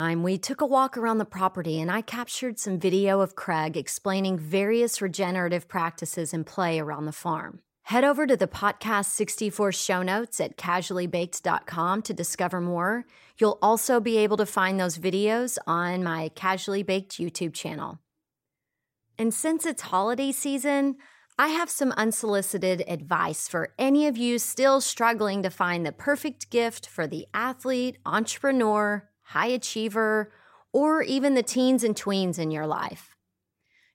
we took a walk around the property and I captured some video of Craig explaining various regenerative practices in play around the farm. Head over to the podcast 64 show notes at casuallybaked.com to discover more. You'll also be able to find those videos on my Casually Baked YouTube channel. And since it's holiday season, I have some unsolicited advice for any of you still struggling to find the perfect gift for the athlete, entrepreneur, High achiever, or even the teens and tweens in your life.